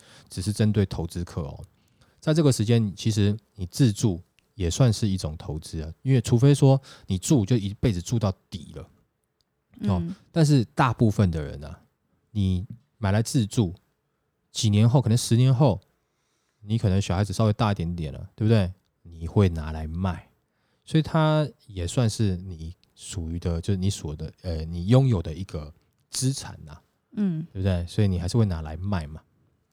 只是针对投资客哦，在这个时间，其实你自住也算是一种投资啊，因为除非说你住就一辈子住到底了。哦、嗯，但是大部分的人呢、啊，你买来自住，几年后可能十年后，你可能小孩子稍微大一点点了，对不对？你会拿来卖，所以它也算是你属于的，就是你所的，呃，你拥有的一个资产呐、啊，嗯，对不对？所以你还是会拿来卖嘛，嗯